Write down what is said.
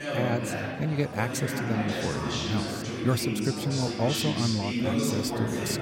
ads and you get access to them before anyone else. Your subscription will also unlock access to